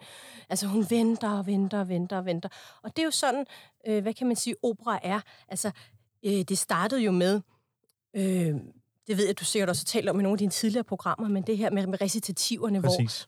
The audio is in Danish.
altså, hun venter og venter og venter og venter og det er jo sådan øh, hvad kan man sige opera er altså øh, det startede jo med øh, det ved jeg, at du sikkert også talt om i nogle af dine tidligere programmer, men det her med recitativerne, Præcis. hvor,